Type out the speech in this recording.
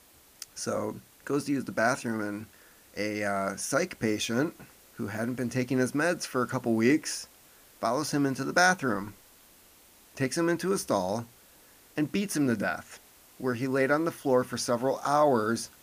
so goes to use the bathroom and a uh, psych patient who hadn't been taking his meds for a couple weeks follows him into the bathroom takes him into a stall and beats him to death where he laid on the floor for several hours